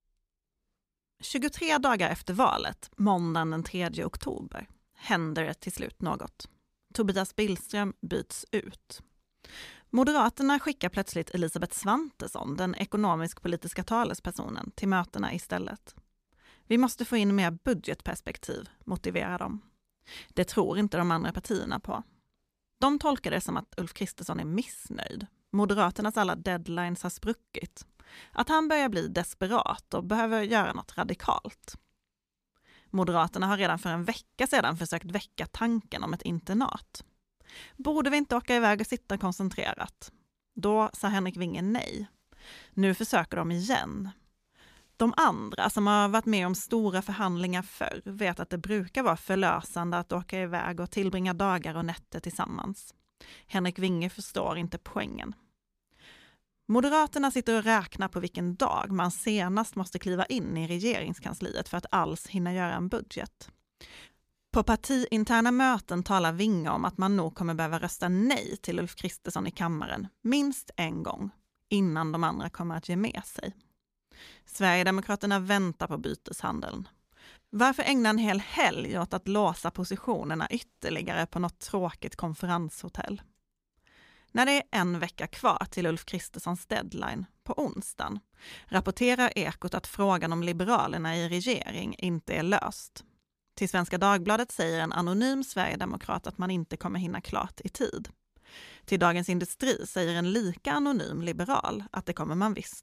23 dagar efter valet, måndagen den 3 oktober, händer det till slut något. Tobias Billström byts ut. Moderaterna skickar plötsligt Elisabeth Svantesson, den ekonomisk-politiska talespersonen, till mötena istället. Vi måste få in mer budgetperspektiv, motiverar de. Det tror inte de andra partierna på. De tolkar det som att Ulf Kristersson är missnöjd. Moderaternas alla deadlines har spruckit. Att han börjar bli desperat och behöver göra något radikalt. Moderaterna har redan för en vecka sedan försökt väcka tanken om ett internat. Borde vi inte åka iväg och sitta koncentrerat? Då sa Henrik Wingen nej. Nu försöker de igen. De andra som har varit med om stora förhandlingar förr vet att det brukar vara förlösande att åka iväg och tillbringa dagar och nätter tillsammans. Henrik Winge förstår inte poängen. Moderaterna sitter och räknar på vilken dag man senast måste kliva in i regeringskansliet för att alls hinna göra en budget. På partiinterna möten talar Winge om att man nog kommer behöva rösta nej till Ulf Kristersson i kammaren minst en gång innan de andra kommer att ge med sig. Sverigedemokraterna väntar på byteshandeln. Varför ägna en hel helg åt att låsa positionerna ytterligare på något tråkigt konferenshotell? När det är en vecka kvar till Ulf Kristerssons deadline på onsdagen rapporterar Ekot att frågan om Liberalerna i regering inte är löst. Till Svenska Dagbladet säger en anonym sverigedemokrat att man inte kommer hinna klart i tid. Till Dagens Industri säger en lika anonym liberal att det kommer man